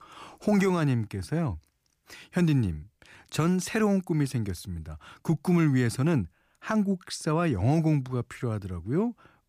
홍경아님께서요, 현디님, 전 새로운 꿈이 생겼습니다. 그 꿈을 위해서는 한국사와 영어 공부가 필요하더라고요.